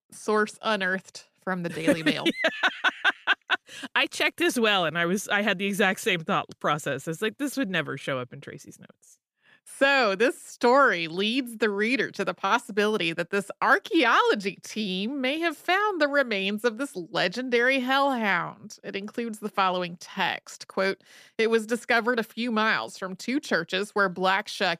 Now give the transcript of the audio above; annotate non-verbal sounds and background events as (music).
source Unearthed from the Daily Mail. (laughs) (yeah). (laughs) I checked as well and I was I had the exact same thought process. I was like, this would never show up in Tracy's notes. So this story leads the reader to the possibility that this archaeology team may have found the remains of this legendary hellhound. It includes the following text. Quote, it was discovered a few miles from two churches where Black